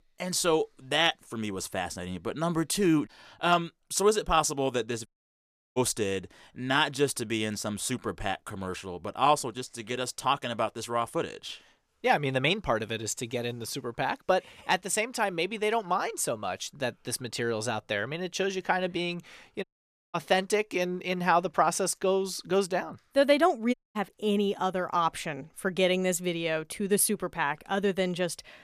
and so that for me was fascinating. But number two, um, so is it possible that this posted not just to be in some super PAC commercial, but also just to get us talking about this raw footage? Yeah, I mean the main part of it is to get in the super pack, but at the same time maybe they don't mind so much that this material is out there. I mean it shows you kind of being, you know, authentic in in how the process goes goes down. Though they don't really have any other option for getting this video to the super pack other than just